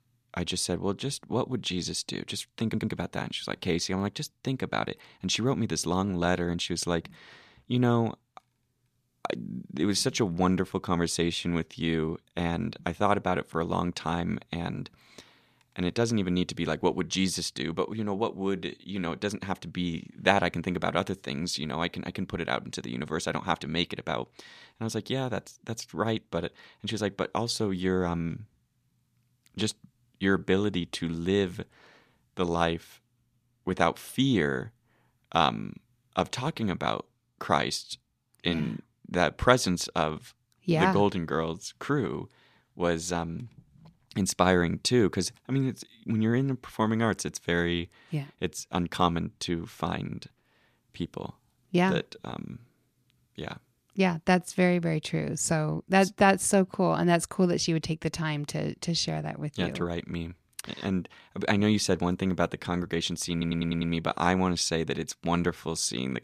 i just said well just what would jesus do just think about that and she's like casey i'm like just think about it and she wrote me this long letter and she was like you know I, it was such a wonderful conversation with you and i thought about it for a long time and and it doesn't even need to be like what would Jesus do but you know what would you know it doesn't have to be that i can think about other things you know i can i can put it out into the universe i don't have to make it about and i was like yeah that's that's right but and she was like but also your um just your ability to live the life without fear um of talking about christ in yeah. that presence of yeah. the golden girls crew was um inspiring too because i mean it's when you're in the performing arts it's very yeah it's uncommon to find people yeah that um yeah yeah that's very very true so that, that's so cool and that's cool that she would take the time to to share that with yeah, you yeah to write me and i know you said one thing about the congregation seeing me but i want to say that it's wonderful seeing the